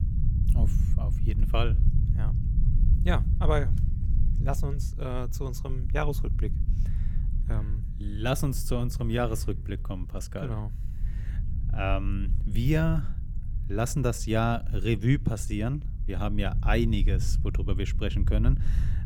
Auf auf jeden Fall. Ja. Ja, aber lass uns äh, zu unserem Jahresrückblick. Ähm, Lass uns zu unserem Jahresrückblick kommen, Pascal. Genau. Ähm, Wir. Lassen das Jahr Revue passieren. Wir haben ja einiges, worüber wir sprechen können.